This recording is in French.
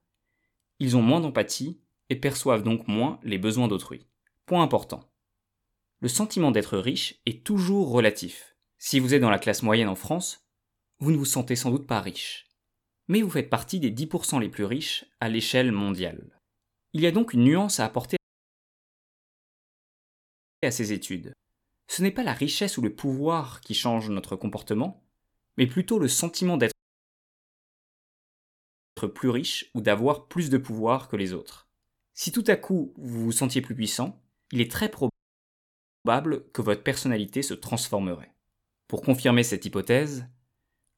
ils ont moins d'empathie et perçoivent donc moins les besoins d'autrui. Point important. Le sentiment d'être riche est toujours relatif. Si vous êtes dans la classe moyenne en France, vous ne vous sentez sans doute pas riche. Mais vous faites partie des 10% les plus riches à l'échelle mondiale. Il y a donc une nuance à apporter à ces études. Ce n'est pas la richesse ou le pouvoir qui change notre comportement mais plutôt le sentiment d'être plus riche ou d'avoir plus de pouvoir que les autres. Si tout à coup vous vous sentiez plus puissant, il est très probable que votre personnalité se transformerait. Pour confirmer cette hypothèse,